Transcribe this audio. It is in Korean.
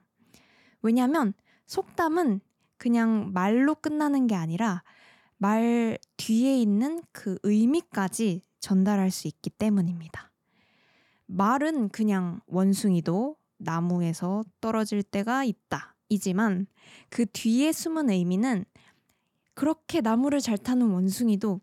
왜냐면 하 속담은 그냥 말로 끝나는 게 아니라 말 뒤에 있는 그 의미까지 전달할 수 있기 때문입니다. 말은 그냥 원숭이도 나무에서 떨어질 때가 있다. 이지만 그 뒤에 숨은 의미는 그렇게 나무를 잘 타는 원숭이도